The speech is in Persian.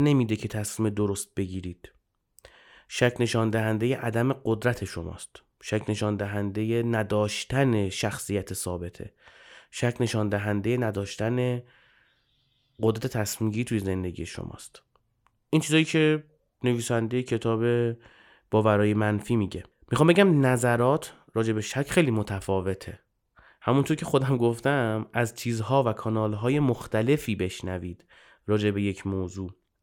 نمیده که تصمیم درست بگیرید شک نشان دهنده عدم قدرت شماست شک نشان دهنده نداشتن شخصیت ثابته شک نشان دهنده نداشتن قدرت تصمیم توی زندگی شماست این چیزایی که نویسنده ی کتاب باورهای منفی میگه میخوام بگم نظرات راجع به شک خیلی متفاوته همونطور که خودم گفتم از چیزها و کانالهای مختلفی بشنوید راجع به یک موضوع